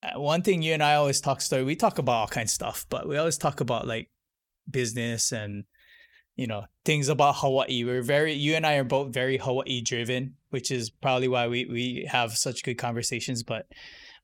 one thing you and i always talk story we talk about all kinds of stuff but we always talk about like business and you know things about hawaii we're very you and i are both very hawaii driven which is probably why we we have such good conversations but